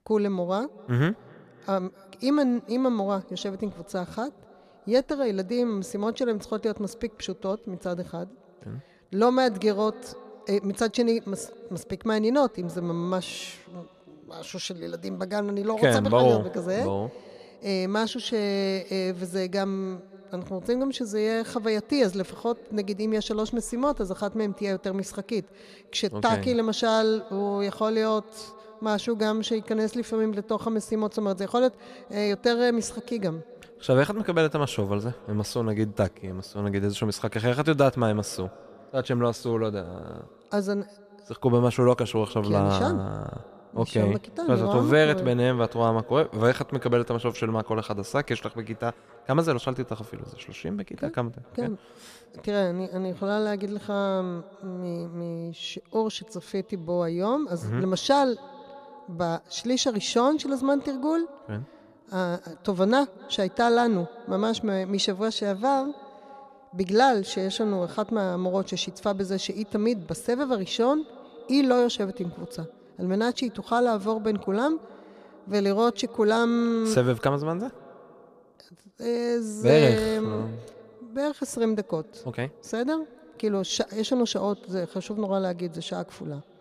למורה. Mm-hmm. אם, אם המורה יושבת עם קבוצה אחת, יתר הילדים, המשימות שלהם צריכות להיות מספיק פשוטות מצד אחד, mm-hmm. לא מאתגרות, מצד שני, מס, מספיק מעניינות, אם זה ממש משהו של ילדים בגן, אני לא כן, רוצה בכלל וכזה. כן, ברור, ברור. משהו ש... וזה גם... אנחנו רוצים גם שזה יהיה חווייתי, אז לפחות, נגיד, אם יש שלוש משימות, אז אחת מהן תהיה יותר משחקית. כשטאקי, okay. למשל, הוא יכול להיות משהו גם שייכנס לפעמים לתוך המשימות, זאת אומרת, זה יכול להיות יותר משחקי גם. עכשיו, איך את מקבלת המשוב על זה? הם עשו, נגיד, טאקי, הם עשו, נגיד, איזשהו משחק אחר, איך את יודעת מה הם עשו? את יודעת שהם לא עשו, לא יודע. אז אני... שיחקו במשהו לא קשור עכשיו כי ל... אני שם. אוקיי, אז את עוברת ביניהם ואת רואה מה קורה, ואיך את מקבלת את המשאב של מה כל אחד עשה, כי יש לך בכיתה, כמה זה, לא שאלתי אותך אפילו, זה 30 בכיתה? כן. כן. תראה, אני יכולה להגיד לך משיעור שצפיתי בו היום, אז למשל, בשליש הראשון של הזמן תרגול, התובנה שהייתה לנו ממש משבוע שעבר, בגלל שיש לנו אחת מהמורות ששיתפה בזה שהיא תמיד בסבב הראשון, היא לא יושבת עם קבוצה. על מנת שהיא תוכל לעבור בין כולם, ולראות שכולם... סבב כמה זמן זה? זה... בערך? בערך 20 דקות. אוקיי. Okay. בסדר? כאילו, ש... יש לנו שעות, זה חשוב נורא להגיד, זה שעה כפולה.